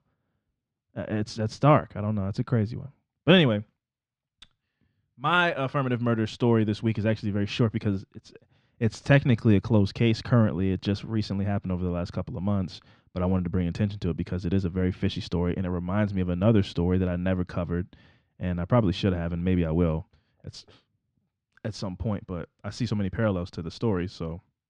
it's that's dark i don't know it's a crazy one but anyway my affirmative murder story this week is actually very short because it's it's technically a closed case currently. It just recently happened over the last couple of months, but I wanted to bring attention to it because it is a very fishy story and it reminds me of another story that I never covered. And I probably should have, and maybe I will it's at some point, but I see so many parallels to the story. So